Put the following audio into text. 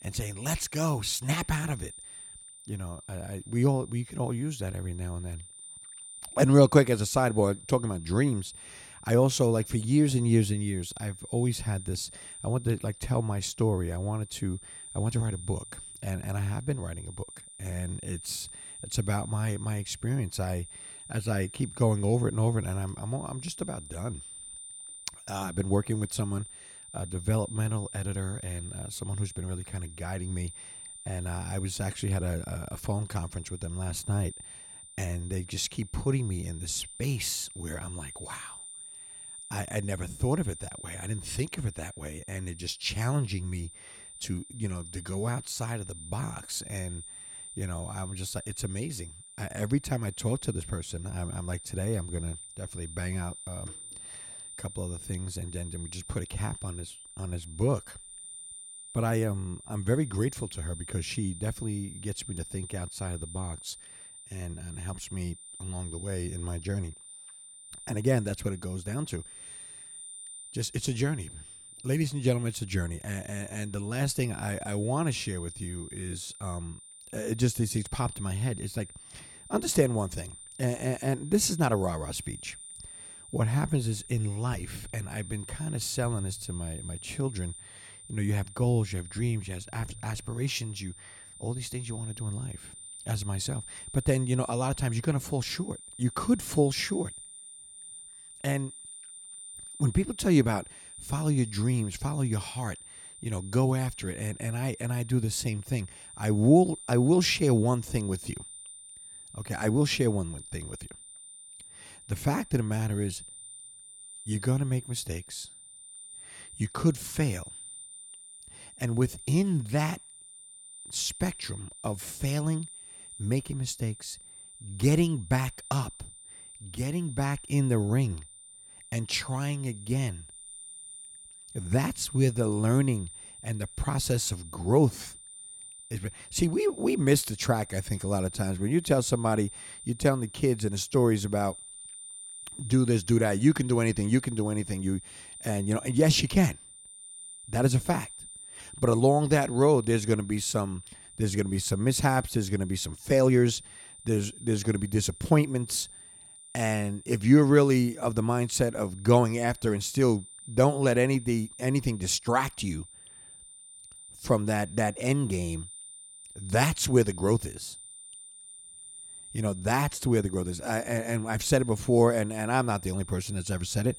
and saying let's go snap out of it You know, I, I, we all we can all use that every now and then And real quick as a sideboard talking about dreams. I also like for years and years and years I've always had this I want to like tell my story. I wanted to I want to write a book and, and I have been writing a book, and it's it's about my, my experience. I as I keep going over it and over it, and I'm, I'm, I'm just about done. Uh, I've been working with someone, a developmental editor, and uh, someone who's been really kind of guiding me. And uh, I was actually had a, a phone conference with them last night, and they just keep putting me in the space where I'm like, wow, I I never thought of it that way. I didn't think of it that way, and it just challenging me. To you know, to go outside of the box, and you know, I'm just like, it's amazing. I, every time I talk to this person, I'm, I'm like, today I'm gonna definitely bang out uh, a couple other things, and then we just put a cap on this on this book. But I am I'm very grateful to her because she definitely gets me to think outside of the box, and and helps me along the way in my journey. And again, that's what it goes down to. Just it's a journey. Ladies and gentlemen, it's a journey, and, and, and the last thing I, I want to share with you is um, it just these it, popped in my head. It's like understand one thing, and, and, and this is not a rah-rah speech. What happens is in life, and I've been kind of selling this to my my children. You know, you have goals, you have dreams, you have af- aspirations, you all these things you want to do in life. As myself, but then you know, a lot of times you're gonna fall short. You could fall short, and. When people tell you about follow your dreams, follow your heart, you know, go after it, and, and I and I do the same thing, I will I will share one thing with you. Okay, I will share one thing with you. The fact of the matter is you're gonna make mistakes. You could fail. And within that spectrum of failing, making mistakes, getting back up, getting back in the ring. And trying again. That's where the learning and the process of growth is. See, we we miss the track, I think, a lot of times when you tell somebody, you're telling the kids and the stories about do this, do that, you can do anything, you can do anything. You and you know, and yes, you can. That is a fact. But along that road, there's gonna be some there's gonna be some mishaps, there's gonna be some failures, there's there's gonna be disappointments. And if you're really of the mindset of going after and still don't let any the anything distract you from that that end game, that's where the growth is. You know, that's where the growth is. I, and, and I've said it before, and, and I'm not the only person that's ever said it.